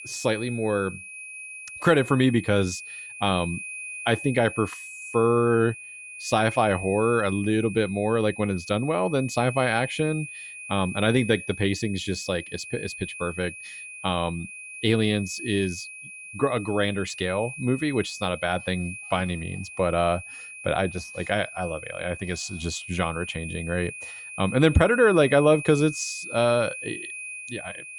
slightly more credit for me because um i think i prefer sci-fi horror a little bit more like when it's done well than sci-fi action um and i think like the pacing is just like it's, it's pitch perfect um aliens is gr- a grander scale movie which is not a bad thing by any means but uh but i just like i i love alien i think it's just genre changing right um and then predator like i love because it's uh it, yeah